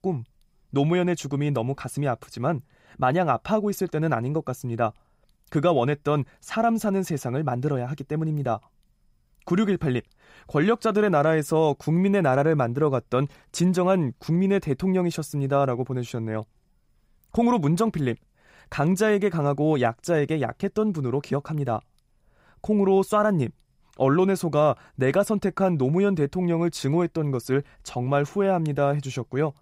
노무현의 죽음이 너무 가슴이 아프지만 마냥 아파하고 있을 때는 아닌 것 같습니다. 그가 원했던 사람 사는 세상을 만들어야 하기 때문입니다. 9618님. 권력자들의 나라에서 국민의 나라를 만들어갔던 진정한 국민의 대통령이셨습니다라고 보내주셨네요. 콩으로 문정필님. 강자에게 강하고 약자에게 약했던 분으로 기억합니다. 콩으로 쏴라님. 언론의 소가 내가 선택한 노무현 대통령을 증오했던 것을 정말 후회합니다. 해주셨고요.